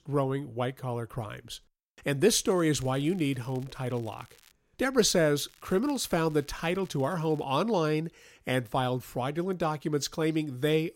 growing white collar crimes. And this story is why you need home title lock. Deborah says criminals found the title to our home online and filed fraudulent documents claiming they